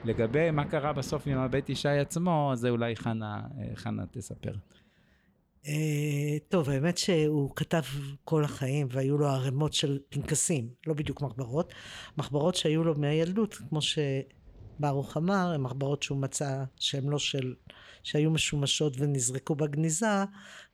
לגבי מה קרה בסוף עם הבית ישי עצמו, אז אולי חנה, חנה תספר. טוב, האמת שהוא כתב כל החיים והיו לו ערימות של פנקסים, לא בדיוק מחברות. מחברות שהיו לו מהילדות, כמו שברוך אמר, הן מחברות שהוא מצא שהן לא של... שהיו משומשות ונזרקו בגניזה,